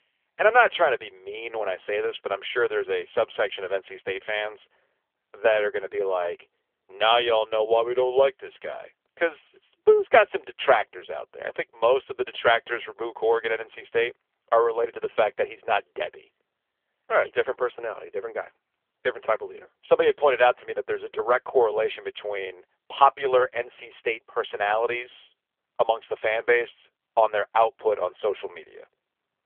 And I'm not trying to be mean when I say this, but I'm sure there's a subsection of NC State fans that are going to be like, now y'all know why we don't like this guy. Because Boo's got some detractors out there. I think most of the detractors for Boo Corrigan at NC State are related to the fact that he's not Debbie. All right, different personality, different guy, different type of leader. Somebody had pointed out to me that there's a direct correlation between popular NC state personalities amongst the fan base on their output on social media.